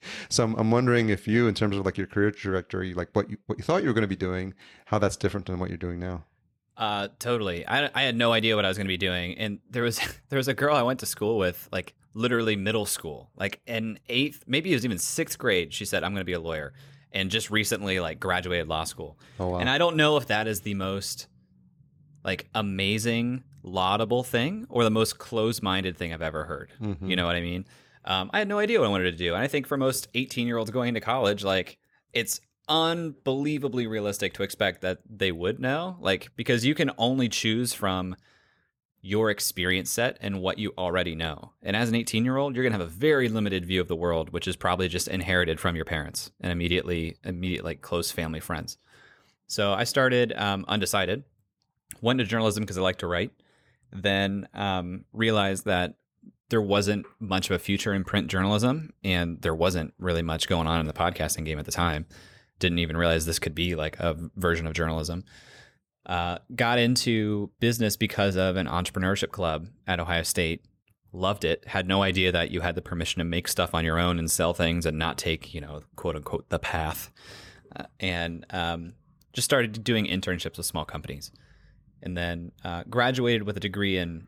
so I'm, I'm wondering if you, in terms of like your career trajectory, like what you what you thought you were going to be doing, how that's different than what you're doing now. Uh, totally. I, I had no idea what I was going to be doing. And there was, there was a girl I went to school with like Literally middle school, like an eighth, maybe it was even sixth grade. She said, "I'm going to be a lawyer," and just recently, like graduated law school. Oh, wow. And I don't know if that is the most, like, amazing, laudable thing or the most close-minded thing I've ever heard. Mm-hmm. You know what I mean? Um, I had no idea what I wanted to do, and I think for most 18-year-olds going to college, like, it's unbelievably realistic to expect that they would know, like, because you can only choose from. Your experience set and what you already know. And as an 18 year old, you're going to have a very limited view of the world, which is probably just inherited from your parents and immediately, immediate, like close family friends. So I started um, undecided, went to journalism because I like to write, then um, realized that there wasn't much of a future in print journalism and there wasn't really much going on in the podcasting game at the time. Didn't even realize this could be like a version of journalism. Uh, got into business because of an entrepreneurship club at Ohio State. Loved it. Had no idea that you had the permission to make stuff on your own and sell things and not take, you know, quote unquote, the path. Uh, and um, just started doing internships with small companies. And then uh, graduated with a degree in